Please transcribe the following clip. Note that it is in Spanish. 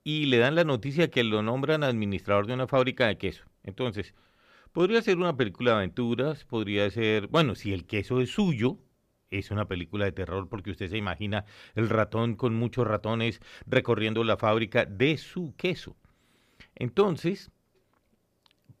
y le dan la noticia que lo nombran administrador de una fábrica de queso. Entonces. Podría ser una película de aventuras, podría ser. Bueno, si el queso es suyo, es una película de terror, porque usted se imagina el ratón con muchos ratones recorriendo la fábrica de su queso. Entonces,